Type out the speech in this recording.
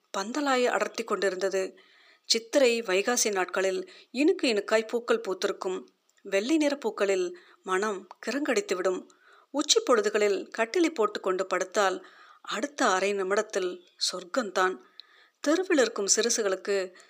பந்தலாய அடர்த்தி கொண்டிருந்தது சித்திரை வைகாசி நாட்களில் இனுக்கு இனுக்காய் பூக்கள் பூத்திருக்கும் வெள்ளை பூக்களில் மனம் கிரங்கடித்துவிடும் பொழுதுகளில் கட்டிலி போட்டு கொண்டு படுத்தால் அடுத்த அரை நிமிடத்தில் சொர்க்கம்தான் தெருவில் இருக்கும் சிறுசுகளுக்கு